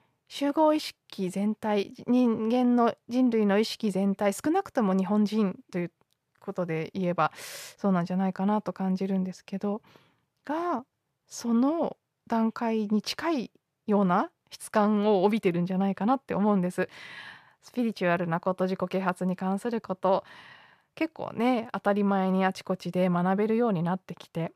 集合意識全体人間の人類の意識全体少なくとも日本人ということで言えばそうなんじゃないかなと感じるんですけどがその段階に近いような質感を帯びてるんじゃないかなって思うんです。スピリチュアルなこことと自己啓発に関すること結構ね当たり前にあちこちで学べるようになってきて